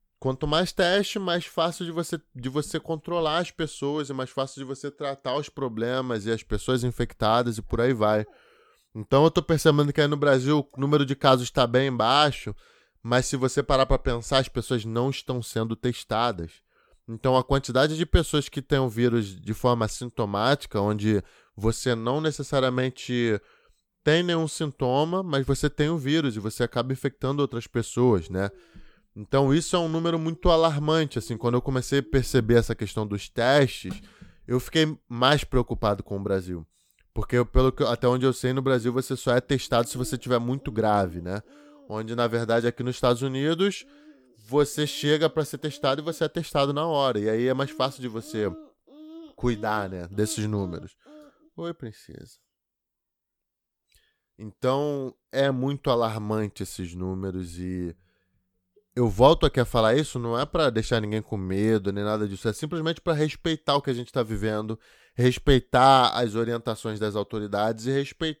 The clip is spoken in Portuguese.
Quanto mais teste, mais fácil de você, de você controlar as pessoas e é mais fácil de você tratar os problemas e as pessoas infectadas e por aí vai. Então eu estou percebendo que aí no Brasil o número de casos está bem baixo, mas se você parar para pensar, as pessoas não estão sendo testadas. Então a quantidade de pessoas que tem o vírus de forma sintomática, onde você não necessariamente tem nenhum sintoma, mas você tem o vírus e você acaba infectando outras pessoas, né? então isso é um número muito alarmante assim quando eu comecei a perceber essa questão dos testes eu fiquei mais preocupado com o Brasil porque eu, pelo que, até onde eu sei no Brasil você só é testado se você tiver muito grave né onde na verdade aqui nos Estados Unidos você chega para ser testado e você é testado na hora e aí é mais fácil de você cuidar né, desses números oi princesa então é muito alarmante esses números e eu volto aqui a falar isso. Não é para deixar ninguém com medo nem nada disso. É simplesmente para respeitar o que a gente está vivendo, respeitar as orientações das autoridades e